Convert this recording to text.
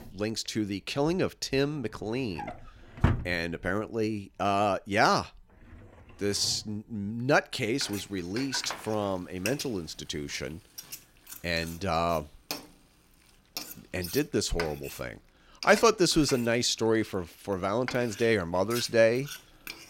links to the killing of Tim McLean, and apparently, uh, yeah, this nutcase was released from a mental institution and uh, and did this horrible thing. I thought this was a nice story for for Valentine's Day or Mother's Day.